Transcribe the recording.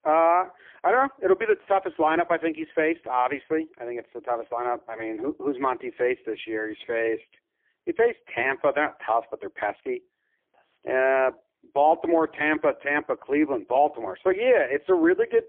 Uh, I don't know. It'll be the toughest lineup I think he's faced, obviously. I think it's the toughest lineup. I mean, who, who's Monty faced this year? He's faced he faced Tampa. They're not tough, but they're pesky. pesky. Uh Baltimore, Tampa, Tampa, Cleveland, Baltimore. So yeah, it's a really good